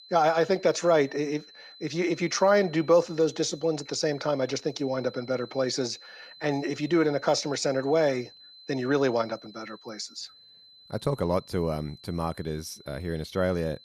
Yeah, I, I think that's right. If, if, you, if you try and do both of those disciplines at the same time, I just think you wind up in better places. And if you do it in a customer centered way, then you really wind up in better places. I talk a lot to, um, to marketers uh, here in Australia,